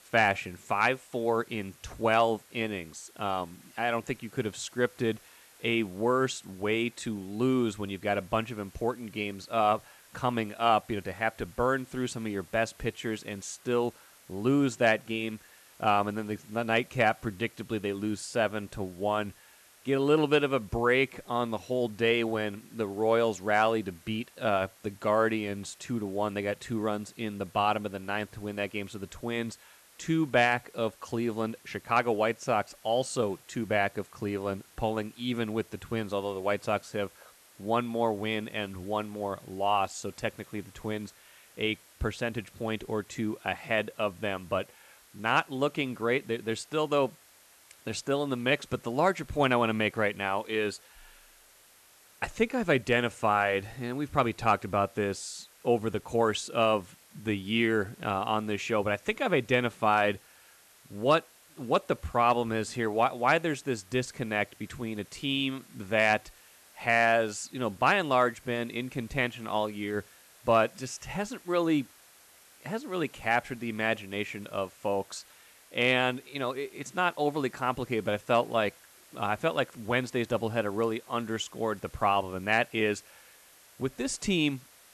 fashion, five four in twelve innings. Um, I don't think you could have scripted a worst way to lose when you've got a bunch of important games up coming up, you know, to have to burn through some of your best pitchers and still lose that game. Um, And then the the nightcap predictably they lose seven to one. Get a little bit of a break on the whole day when the Royals rally to beat uh the Guardians two to one. They got two runs in the bottom of the ninth to win that game. So the Twins two back of Cleveland Chicago White Sox also two back of Cleveland pulling even with the Twins although the White Sox have one more win and one more loss so technically the Twins a percentage point or two ahead of them but not looking great they're still though they're still in the mix but the larger point I want to make right now is I think I've identified and we've probably talked about this over the course of the year uh, on this show but I think I've identified what what the problem is here why, why there's this disconnect between a team that has you know by and large been in contention all year but just hasn't really hasn't really captured the imagination of folks and you know it, it's not overly complicated but I felt like uh, I felt like Wednesday's double header really underscored the problem and that is with this team